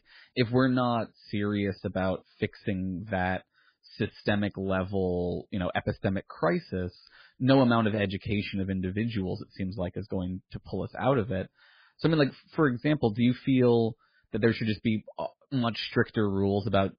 if we're not serious about fixing that systemic level, you know, epistemic crisis, no amount of education of individuals, it seems like, is going to pull us out of it. So, I mean, like for example, do you feel that there should just be much stricter rules about